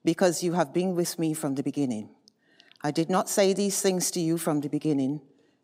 because you have been with me from the beginning i did not say these things to you from the beginning